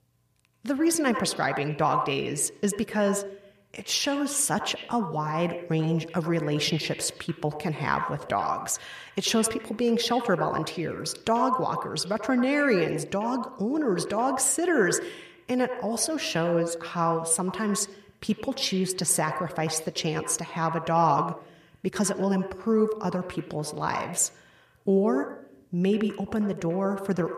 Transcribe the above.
the reason I'm prescribing Dog Days is because it shows such a wide range of relationships people can have with dogs. It shows people being shelter volunteers, dog walkers, veterinarians, dog owners, dog sitters. And it also shows how sometimes people choose to sacrifice the chance to have a dog because it will improve other people's lives. Or maybe open the door for their